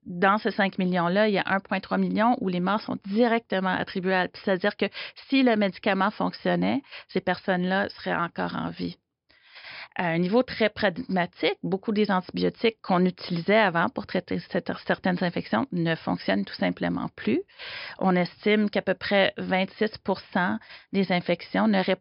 dans ces 5 millions-là, il y a 1.3 million où les morts sont directement attribuables, c'est-à-dire que si le médicament fonctionnait, ces personnes-là seraient encore en vie à un niveau très pragmatique, beaucoup des antibiotiques qu'on utilisait avant pour traiter certaines infections ne fonctionnent tout simplement plus. On estime qu'à peu près 26% des infections ne